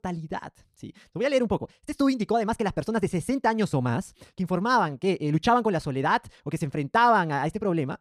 Sí. Voy a leer un poco. Este estudio indicó además que las personas de 60 años o más que informaban que eh, luchaban con la soledad o que se enfrentaban a, a este problema